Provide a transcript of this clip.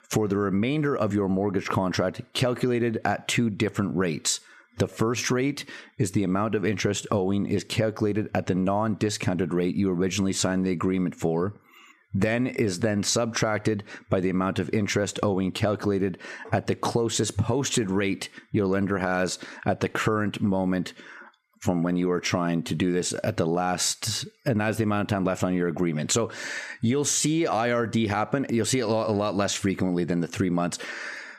for the remainder of your mortgage contract calculated at two different rates the first rate is the amount of interest owing is calculated at the non-discounted rate you originally signed the agreement for then is then subtracted by the amount of interest owing calculated at the closest posted rate your lender has at the current moment from when you are trying to do this at the last and that is the amount of time left on your agreement so you'll see ird happen you'll see it a lot, a lot less frequently than the three months